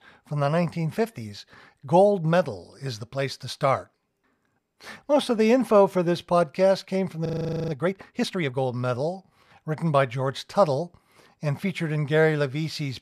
from the 1950s, gold medal is the place to start. Most of the info for this podcast came from the great history of gold medal, written by George Tuttle and featured in Gary Levisi's